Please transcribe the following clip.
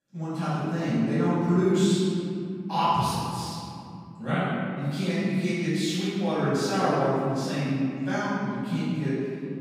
uh, one type of thing. They don't produce opposites, right? You can't you can't get sweet water and sour water from the same fountain. You can't get